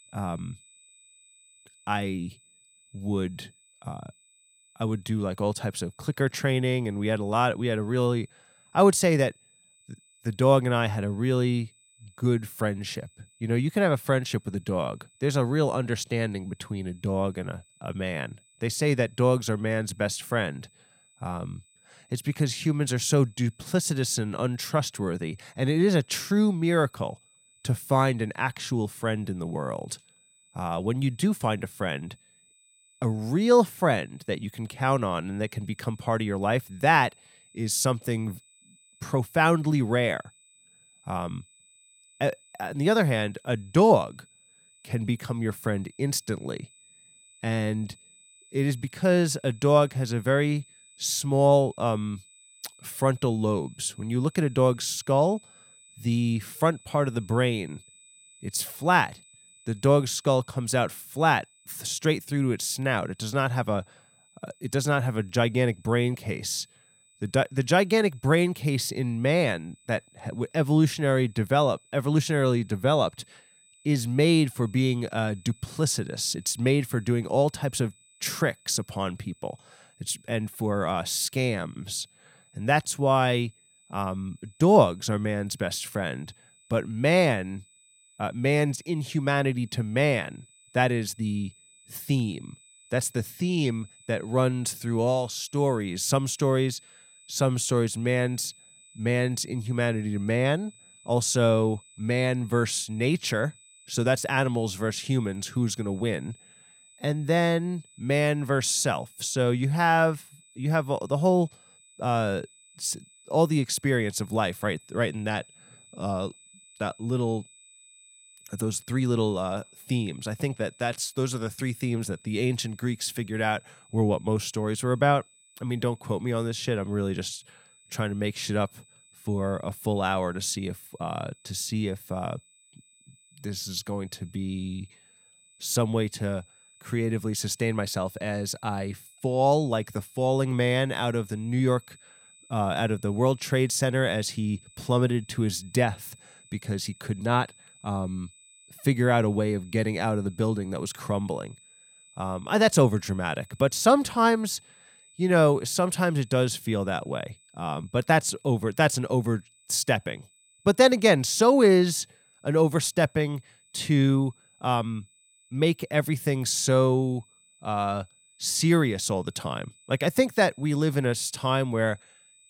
um, i would uh, i would do like all types of clicker training and we had a lot we had a really i would say that th- the dog and i had a really good friendship you know you can have a friendship with a dog there's a real understanding between a dog and a, a man they say that dogs are man's best friend um it's because humans are so duplicitous and untrustworthy. And it is a true miracle to find an actual friend in the world. Uh, when you do find a friend, a real friend that you can count on and that can become part of your life, that is something profoundly rare. Um, on the other hand, a dog can become your friend instantly. And it is because a dog has a very small um, frontal lobes. When you look at a dog's skull, the front part of the brain, it's flat. The dog's skull comes out flat th- straight through to its snout. It does not have a, uh, it does not have a gigantic brain case. The, di- the gigantic brain case in man that ha- w- evolutionary develop- evolutionarily developed is made for being uh, duplicitous. It's made for doing all types of tricks upon people. It's, and for uh, scams and that's why um, dogs are man's best friend but man uh, man's inhumanity to man that is the theme that's the theme that runs through all stories some stories some stories man's man's inhumanity to man also man versus nature so that's animals versus humans who's going to win and then man versus self. So you have you have the whole, uh, all the experience of life, right? Right in that, uh, that little, those three little, uh, themes. I think that that's those are the three themes that the ancient Greeks figured out were what most stories were about. I mean, don't quote me on this shit. I'm really just trying to make shit up for a full hour to see if, uh, to see if, uh, this is going to be some way to creatively sustain myself as i fall like the falling man out of the new york uh, out of the world trade center as he plummeted to his death because he could not um, figure out a way of getting out of the building that was crumbling um, I, that's over dramatic but sometimes you know sometimes it does feel that way um, but that's over that's an overstepping but then again so is an overstepping to um, make everything so uh serious all the time like i think that we live in a time where